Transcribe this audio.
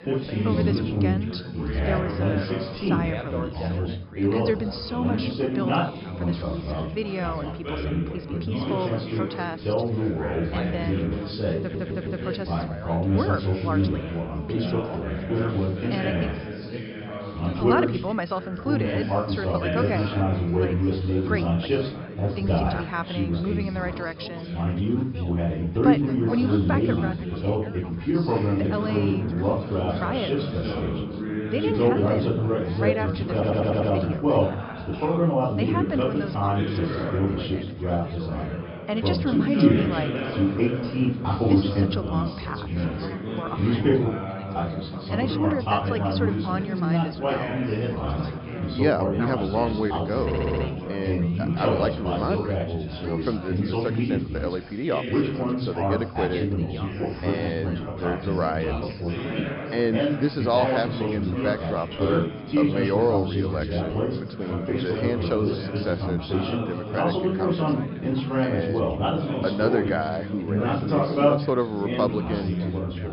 over this weekend there was a sigh of relief because there had been so much buildup for this release of the video and people saying please be peaceful when you protest and then the protests were largely peaceful and i think a lot of people, myself included, sort of felt like, okay, like, great, like, we, uh, things seem to be happening, moving in the right direction. But when you look back at Rodney King, the LA riots, they didn't happen right after the video came out. They happened when those officers were acquitted. And it just reminded me, like, this is such a long path we're on. And I just wonder if that's, like, sort of on your mind as well. Yeah, I mean, we have a long way to go. And I would like to remind people, you know, from the, the circumstance with the LAPD officers. I mean, so they get acquitted and there's the riots. And this is all happening in the backdrop of a mayoral reelection between the hand chosen successor to the Democratic incumbent and another guy who ran, who was, you know, sort of a Republican.